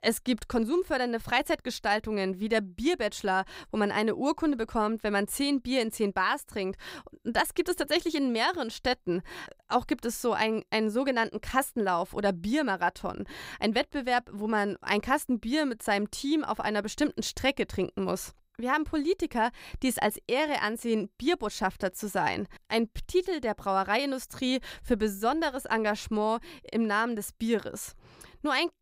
Es gibt konsumfördernde Freizeitgestaltungen wie der Bierbachelor, wo man eine Urkunde bekommt, wenn man zehn Bier in zehn Bars trinkt. Und das gibt es tatsächlich in mehreren Städten. Auch gibt es so einen, einen sogenannten Kastenlauf oder Biermarathon. Ein Wettbewerb, wo man ein Kasten Bier mit seinem Team auf einer bestimmten Strecke trinken muss. Wir haben Politiker, die es als Ehre ansehen, Bierbotschafter zu sein. Ein Titel der Brauereiindustrie für besonderes Engagement im Namen des Bieres. Nur ein